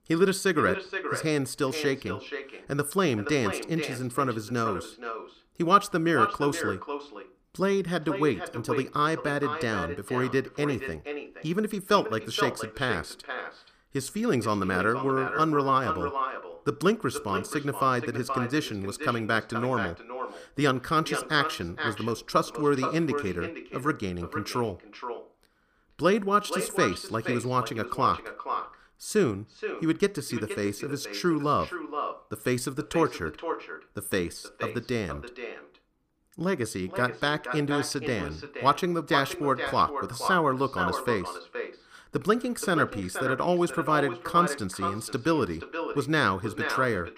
He lit a cigarette, his hands still shaking, and the flame danced inches in front of his nose. He watched the mirror closely. Blade had to wait until the eye batted down before he did anything, even if he felt like the shakes had passed. His feelings on the matter were unreliable. The blink response signified that his condition was coming back to normal. The unconscious action was the most trustworthy indicator of regaining control. Blade watched his face like he was watching a clock. Soon he would get to see the face of his true love, the face of the tortured, the face of the damned. Legacy got back into his sedan, watching the dashboard clock with a sour look on his face. The blinking centerpiece that had always provided constancy and stability was now his betrayer.